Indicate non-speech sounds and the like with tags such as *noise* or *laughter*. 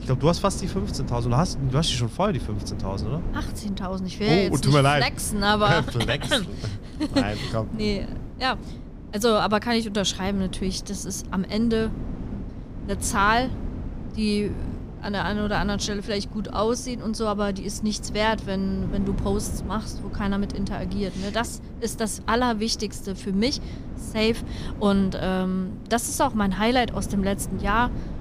glaube, du hast fast die 15.000. Du hast, du hast die schon vorher, die 15.000, oder? 18.000. Ich will oh, jetzt tut nicht mir leid. flexen, aber. Ja, relaxen. *laughs* Nein, komm. Nee, ja. Also, aber kann ich unterschreiben natürlich, das ist am Ende. Hm. Eine Zahl, die an der einen oder anderen Stelle vielleicht gut aussieht und so, aber die ist nichts wert, wenn, wenn du Posts machst, wo keiner mit interagiert. Ne? Das ist das Allerwichtigste für mich. Safe. Und ähm, das ist auch mein Highlight aus dem letzten Jahr.